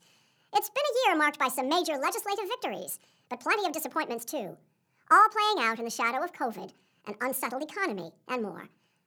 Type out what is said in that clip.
It's been a year marked by some major legislative victories, but plenty of disappointments too. All playing out in the shadow of COVID, an unsettled economy, and more.